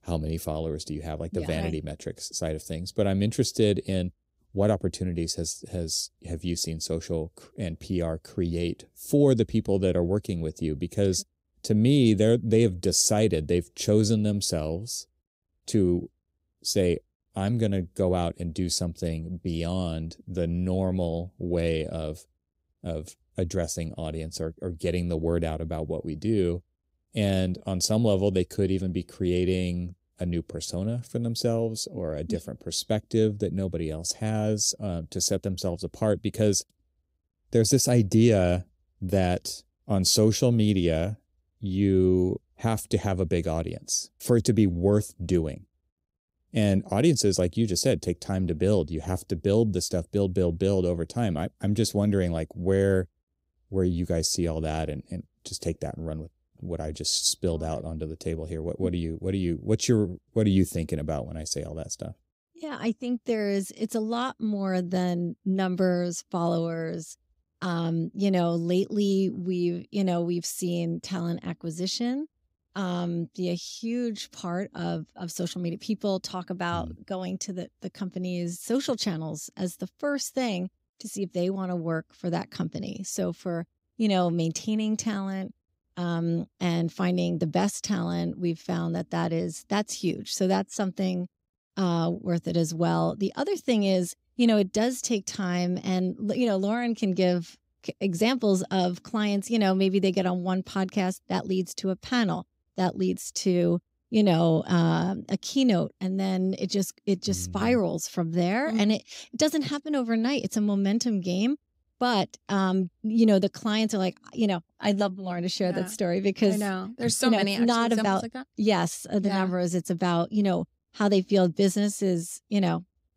how many followers do you have like the yeah. vanity metrics side of things but i'm interested in what opportunities has has have you seen social and pr create for the people that are working with you because to me, they have decided, they've chosen themselves to say, I'm going to go out and do something beyond the normal way of, of addressing audience or, or getting the word out about what we do. And on some level, they could even be creating a new persona for themselves or a different perspective that nobody else has uh, to set themselves apart because there's this idea that on social media, you have to have a big audience for it to be worth doing. And audiences, like you just said, take time to build. You have to build the stuff, build, build, build over time. I, I'm just wondering like where where you guys see all that and and just take that and run with what I just spilled out onto the table here. What what are you what are you what's your what are you thinking about when I say all that stuff? Yeah, I think there is it's a lot more than numbers, followers. Um, you know, lately we've you know we've seen talent acquisition um, be a huge part of of social media people talk about going to the, the company's social channels as the first thing to see if they want to work for that company. So for you know, maintaining talent um, and finding the best talent, we've found that that is that's huge. So that's something, uh, worth it as well. The other thing is, you know, it does take time, and you know, Lauren can give k- examples of clients. You know, maybe they get on one podcast that leads to a panel, that leads to you know uh, a keynote, and then it just it just spirals from there. Mm-hmm. And it, it doesn't happen overnight. It's a momentum game, but um, you know, the clients are like, you know, I'd love Lauren to share yeah. that story because I know. there's so you know, many. It's not about like that. yes, the is yeah. It's about you know how they feel business is you know